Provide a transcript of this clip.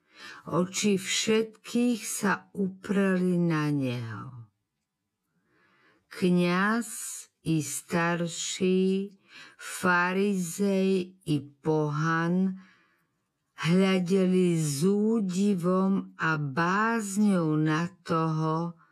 Oči všetkých sa upreli na neho. Kňaz i starší, farizej i pohan hľadeli údivom a bázňou na toho,